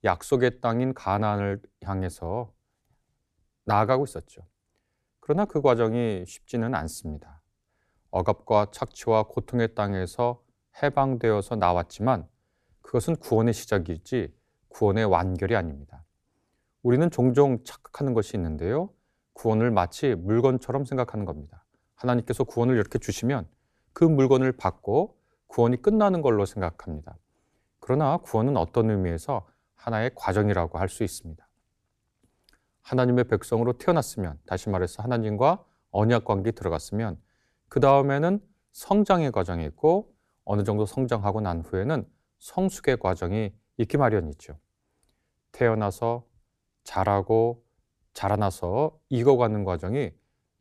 약속의 땅인 가난을 향해서 나아가고 있었죠. 그러나 그 과정이 쉽지는 않습니다. 억압과 착취와 고통의 땅에서 해방되어서 나왔지만 그것은 구원의 시작일지 구원의 완결이 아닙니다. 우리는 종종 착각하는 것이 있는데요. 구원을 마치 물건처럼 생각하는 겁니다. 하나님께서 구원을 이렇게 주시면 그 물건을 받고 구원이 끝나는 걸로 생각합니다. 그러나 구원은 어떤 의미에서 하나의 과정이라고 할수 있습니다. 하나님의 백성으로 태어났으면, 다시 말해서 하나님과 언약관계 들어갔으면, 그 다음에는 성장의 과정이 있고, 어느 정도 성장하고 난 후에는 성숙의 과정이 있기 마련이죠. 태어나서 자라고, 자라나서 익어가는 과정이